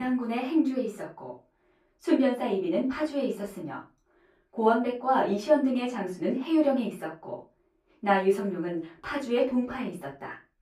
행주에 있었고 순변사 이비는 파주에 있었으며 고원백과 이시언 등의 장수는 해유령에 있었고 나 유성룡은 파주의 동파에 있었다.